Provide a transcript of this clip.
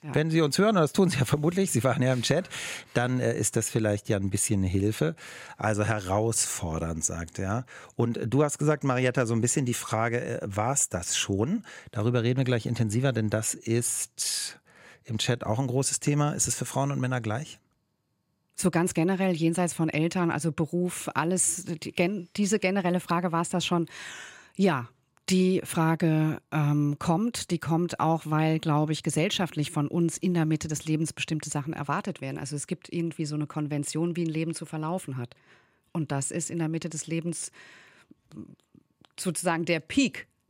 ja. wenn sie uns hören, und das tun sie ja vermutlich, sie waren ja im Chat, dann ist das vielleicht ja ein bisschen Hilfe. Also herausfordernd, sagt er. Ja. Und du hast gesagt, Marietta, so ein bisschen die Frage, war es das schon? Darüber reden wir gleich intensiver, denn das ist... Im Chat auch ein großes Thema. Ist es für Frauen und Männer gleich? So ganz generell, jenseits von Eltern, also Beruf, alles, die gen- diese generelle Frage war es das schon. Ja, die Frage ähm, kommt, die kommt auch, weil, glaube ich, gesellschaftlich von uns in der Mitte des Lebens bestimmte Sachen erwartet werden. Also es gibt irgendwie so eine Konvention, wie ein Leben zu verlaufen hat. Und das ist in der Mitte des Lebens sozusagen der Peak